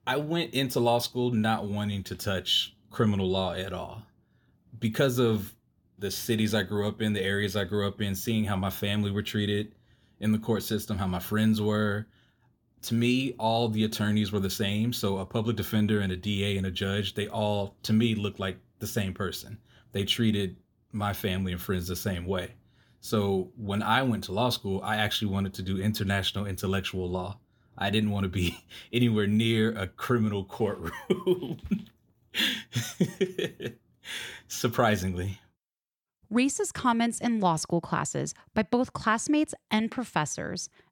I went into law school not wanting to touch criminal law at all because of. The cities I grew up in, the areas I grew up in, seeing how my family were treated in the court system, how my friends were. To me, all the attorneys were the same. So, a public defender and a DA and a judge, they all, to me, looked like the same person. They treated my family and friends the same way. So, when I went to law school, I actually wanted to do international intellectual law. I didn't want to be anywhere near a criminal courtroom. Surprisingly racist comments in law school classes by both classmates and professors